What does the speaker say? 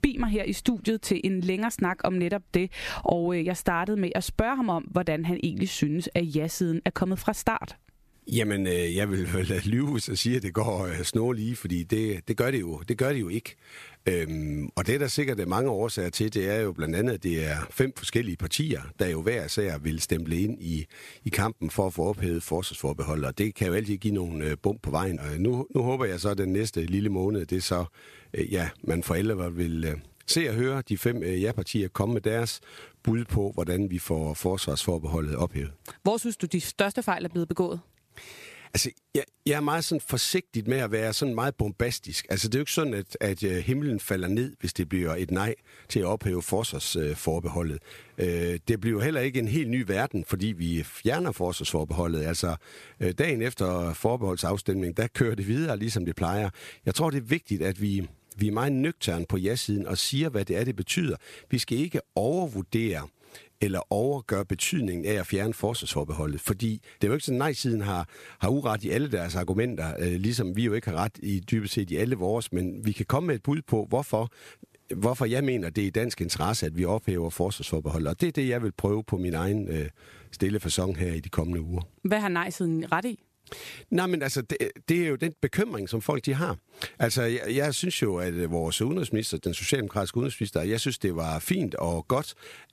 mig her i studiet til en længere snak om netop det, og jeg startede med at spørge ham om, hvordan han egentlig synes, at jasiden er kommet fra start. Jamen, øh, jeg vil vel øh, lyve og sige, at det går øh, snøre lige, fordi det, det gør det jo, det gør det jo ikke. Øhm, og det der sikkert er mange årsager til det er jo blandt andet, det er fem forskellige partier, der jo hver især vil stemple ind i i kampen for at få ophævet forsvarsforbehold. Og det kan jo altid give nogen bum på vejen. Og nu nu håber jeg så at den næste lille måned det er så, øh, ja, man forældre vil øh, se og høre de fem øh, ja-partier komme med deres bud på, hvordan vi får forsvarsforbeholdet ophævet. Hvor synes du de største fejl er blevet begået? Altså, jeg er meget sådan forsigtigt med at være sådan meget bombastisk. Altså, det er jo ikke sådan, at, at himlen falder ned, hvis det bliver et nej til at ophæve forsvarsforbeholdet. Det bliver jo heller ikke en helt ny verden, fordi vi fjerner forsvarsforbeholdet. Altså, dagen efter forbeholdsafstemningen, der kører det videre, ligesom det plejer. Jeg tror, det er vigtigt, at vi, vi er meget nøgterne på ja-siden og siger, hvad det er, det betyder. Vi skal ikke overvurdere eller overgør betydningen af at fjerne forsvarsforbeholdet. Fordi det er jo ikke sådan, at nejsiden har, har uret i alle deres argumenter, ligesom vi jo ikke har ret i dybest set i alle vores, men vi kan komme med et bud på, hvorfor, hvorfor jeg mener, det er i dansk interesse, at vi ophæver forsvarsforbeholdet. Og det er det, jeg vil prøve på min egen øh, stille fasong her i de kommende uger. Hvad har Nej siden ret i? Nej, men altså, det, det er jo den bekymring, som folk de har. Altså, jeg, jeg synes jo, at vores udenrigsminister, den socialdemokratiske udenrigsminister, jeg synes, det var fint og godt,